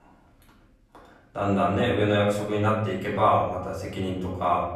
だんだんね上の役職になっていけばまた責任とか